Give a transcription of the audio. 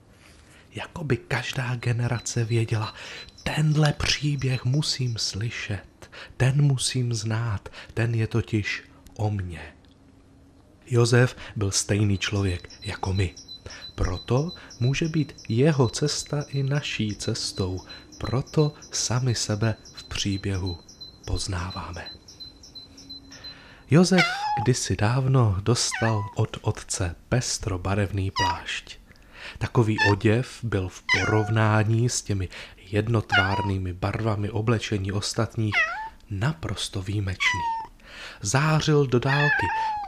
Jakoby každá generace věděla, Tenhle příběh musím slyšet, ten musím znát, ten je totiž o mně. Jozef byl stejný člověk jako my. Proto může být jeho cesta i naší cestou, proto sami sebe v příběhu poznáváme. Jozef kdysi dávno dostal od otce pestrobarevný plášť. Takový oděv byl v porovnání s těmi jednotvárnými barvami oblečení ostatních naprosto výjimečný. Zářil do dálky